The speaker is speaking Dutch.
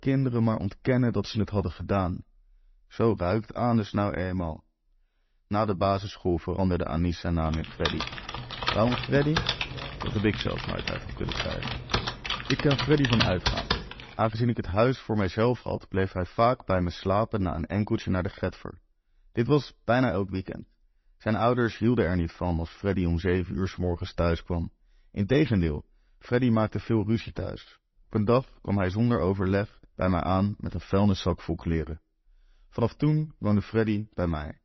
kinderen maar ontkennen dat ze het hadden gedaan. Zo ruikt Anus nou eenmaal. Na de basisschool veranderde Anis zijn naam in Freddy. Waarom Freddy? Dat heb ik zelfs nooit uit hem kunnen krijgen. Ik ken Freddy van uitgaan. Aangezien ik het huis voor mijzelf had, bleef hij vaak bij me slapen na een enkeltje naar de getver. Dit was bijna elk weekend. Zijn ouders hielden er niet van als Freddy om 7 uur s morgens thuis kwam. Integendeel. Freddy maakte veel ruzie thuis. Op een dag kwam hij zonder overleg bij mij aan met een vuilniszak vol kleren. Vanaf toen woonde Freddy bij mij.